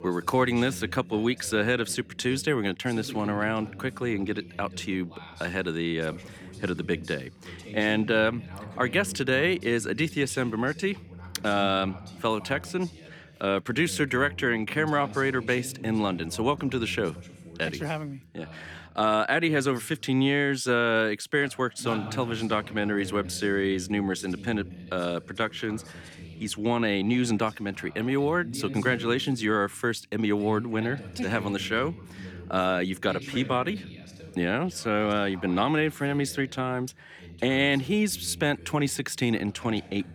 we're recording this a couple of weeks ahead of Super Tuesday. We're gonna turn this one around quickly and get it out to you. Ahead of the um, head of the big day, and um, our guest today is Adithya Sambamurthy, um, fellow Texan, uh, producer, director, and camera operator based in London. So welcome to the show, Eddie. Thanks for having me. Yeah, uh, Addy has over 15 years' uh, experience, works on television documentaries, web series, numerous independent uh, productions. He's won a News and Documentary Emmy Award. So congratulations, you're our first Emmy Award winner to have on the show. Uh, you've got a Peabody. Yeah, so uh, you've been nominated for Emmys three times, and he's spent 2016 and